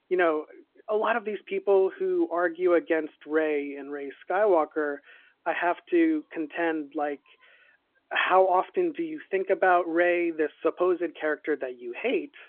you know, a lot of these people who argue against Ray and Ray Skywalker, I have to contend like how often do you think about Ray, this supposed character that you hate,